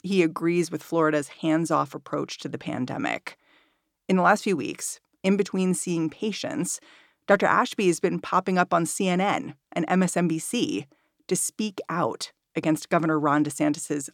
he agrees with Florida's hands off approach to the pandemic. In the last few weeks, in between seeing patients, Dr. Ashby has been popping up on CNN and MSNBC to speak out against Governor Ron DeSantis'